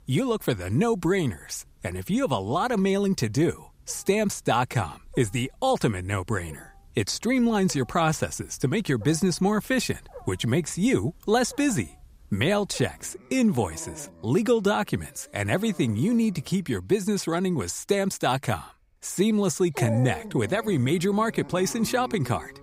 you look for the no brainers and if you have a lot of mailing to do stamps.com is the ultimate no brainer it streamlines your processes to make your business more efficient which makes you less busy Mail checks, invoices, legal documents, and everything you need to keep your business running with Stamps.com. Seamlessly connect with every major marketplace and shopping cart.